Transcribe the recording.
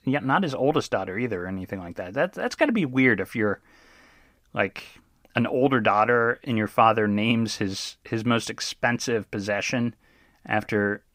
not his oldest daughter either, or anything like that. That that's got to be weird if you're like. An older daughter, and your father names his, his most expensive possession after